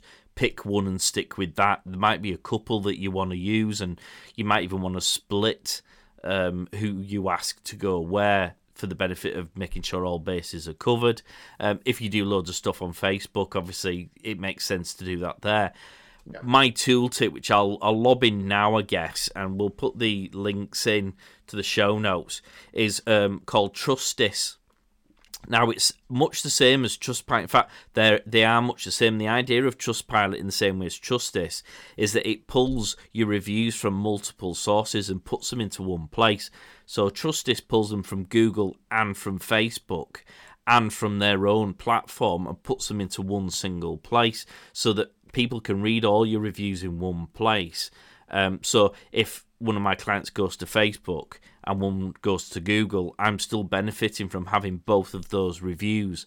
pick one and stick with that. There might be a couple that you want to use, and you might even want to split. Um, who you ask to go where for the benefit of making sure all bases are covered? Um, if you do loads of stuff on Facebook, obviously it makes sense to do that there. Yeah. My tool tip, which I'll I'll lob in now, I guess, and we'll put the links in to the show notes, is um, called Trustis. Now, it's much the same as Trustpilot. In fact, they are much the same. The idea of Trustpilot, in the same way as Justice, is that it pulls your reviews from multiple sources and puts them into one place. So, Justice pulls them from Google and from Facebook and from their own platform and puts them into one single place so that people can read all your reviews in one place. Um, so, if one of my clients goes to Facebook, and one goes to Google, I'm still benefiting from having both of those reviews